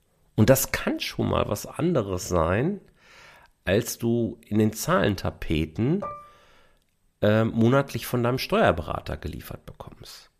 Und das kann schon mal was anderes sein, als du in den Zahlentapeten äh, monatlich von deinem Steuerberater geliefert bekommst.